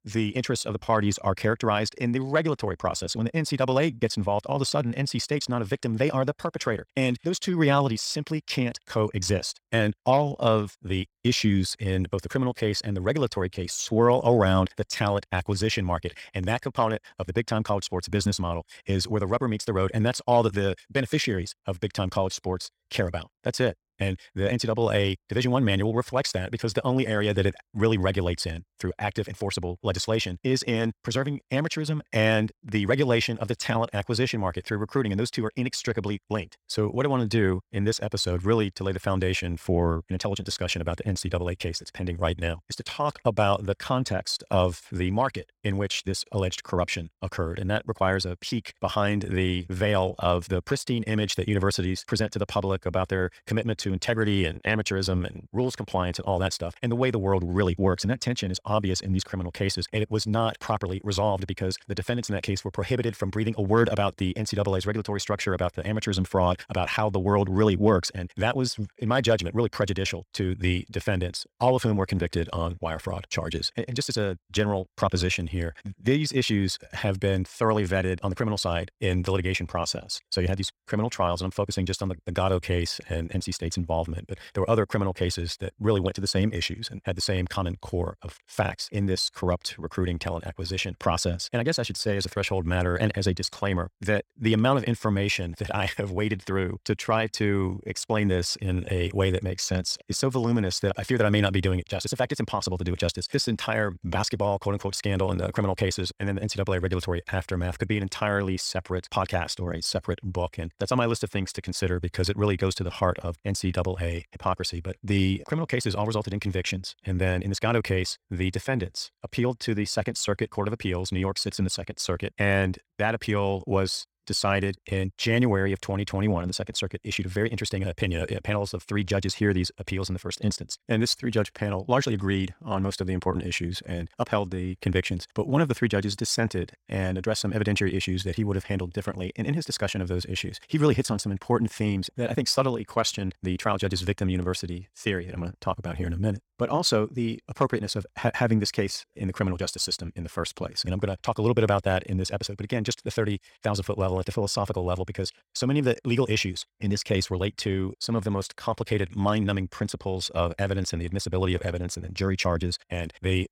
the interests of the parties are characterized in the regulatory process. When the NCAA gets involved, all of a sudden NC State's not a victim, they are the perpetrator. And those two realities simply can't coexist. And all of the issues in both the criminal case and the regulatory case swirl around the talent acquisition market and that component of the big time college sports business model is where the rubber meets the road and that's all that the beneficiaries of big time college sports care about that's it and the NCAA Division 1 manual reflects that because the only area that it really regulates in through active enforceable legislation, is in preserving amateurism and the regulation of the talent acquisition market through recruiting. And those two are inextricably linked. So, what I want to do in this episode, really to lay the foundation for an intelligent discussion about the NCAA case that's pending right now, is to talk about the context of the market in which this alleged corruption. Occurred. And that requires a peek behind the veil of the pristine image that universities present to the public about their commitment to integrity and amateurism and rules compliance and all that stuff and the way the world really works. And that tension is obvious in these criminal cases. And it was not properly resolved because the defendants in that case were prohibited from breathing a word about the NCAA's regulatory structure, about the amateurism fraud, about how the world really works. And that was, in my judgment, really prejudicial to the defendants, all of whom were convicted on wire fraud charges. And, and just as a general proposition here, these issues have been thoroughly vetted on the criminal side in the litigation process. So you had these. Criminal trials, and I'm focusing just on the, the Gatto case and NC State's involvement, but there were other criminal cases that really went to the same issues and had the same common core of facts in this corrupt recruiting, talent acquisition process. And I guess I should say, as a threshold matter and as a disclaimer, that the amount of information that I have waded through to try to explain this in a way that makes sense is so voluminous that I fear that I may not be doing it justice. In fact, it's impossible to do it justice. This entire basketball, quote unquote, scandal and the criminal cases and then the NCAA regulatory aftermath could be an entirely separate podcast or a separate book. And that's on my list of things to consider because it really goes to the heart of NCAA. Double A hypocrisy, but the criminal cases all resulted in convictions. And then in the Scotto case, the defendants appealed to the Second Circuit Court of Appeals. New York sits in the Second Circuit, and that appeal was. Decided in January of 2021, and the Second Circuit issued a very interesting opinion. Panels of three judges hear these appeals in the first instance. And this three judge panel largely agreed on most of the important issues and upheld the convictions. But one of the three judges dissented. And address some evidentiary issues that he would have handled differently. And in his discussion of those issues, he really hits on some important themes that I think subtly question the trial judge's victim university theory that I'm going to talk about here in a minute, but also the appropriateness of ha- having this case in the criminal justice system in the first place. And I'm going to talk a little bit about that in this episode, but again, just the 30,000 foot level at the philosophical level, because so many of the legal issues in this case relate to some of the most complicated mind-numbing principles of evidence and the admissibility of evidence and then jury charges and they